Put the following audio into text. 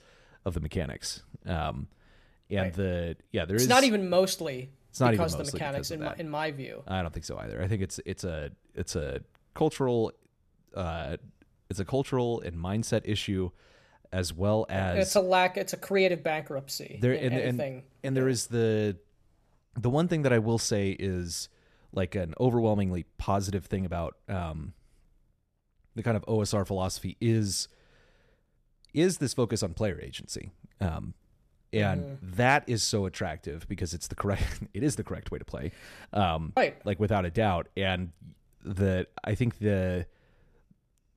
of the mechanics. Um, and right. the yeah, there it's is It's not even mostly, it's because, not even of mostly because of the mechanics in my view. I don't think so either. I think it's it's a it's a cultural uh, it's a cultural and mindset issue as well as it's a lack it's a creative bankruptcy thing and, and there is the the one thing that i will say is like an overwhelmingly positive thing about um the kind of OSR philosophy is is this focus on player agency um and mm-hmm. that is so attractive because it's the correct it is the correct way to play um right. like without a doubt and the i think the